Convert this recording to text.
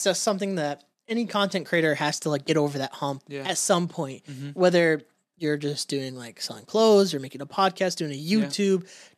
just something that any content creator has to like get over that hump yeah. at some point. Mm-hmm. Whether you're just doing like selling clothes or making a podcast, doing a YouTube, yeah.